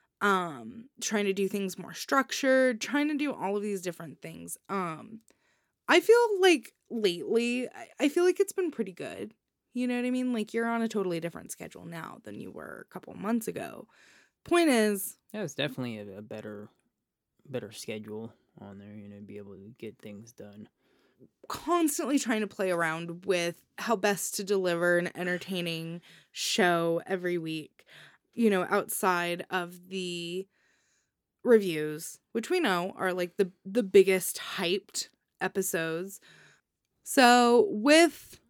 um trying to do things more structured. Trying to do all of these different things. Um, I feel like lately, I-, I feel like it's been pretty good. You know what I mean? Like you're on a totally different schedule now than you were a couple months ago. Point is, yeah, that was definitely a better, better schedule on there you know be able to get things done constantly trying to play around with how best to deliver an entertaining show every week you know outside of the reviews which we know are like the the biggest hyped episodes so with